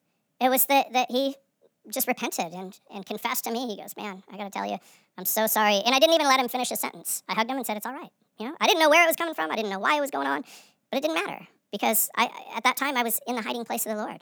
it was that that he just repented and, and confessed to me he goes man i got to tell you i'm so sorry and i didn't even let him finish his sentence i hugged him and said it's all right you know i didn't know where it was coming from i didn't know why it was going on but it didn't matter because i at that time i was in the hiding place of the lord